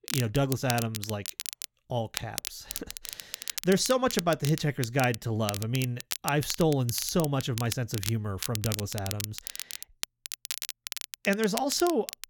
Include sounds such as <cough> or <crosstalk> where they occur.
you know douglas adams like all caps <laughs> there's so much about the hitchhiker's guide to love i mean i've stolen so much of my sense of humor from douglas adams and there's also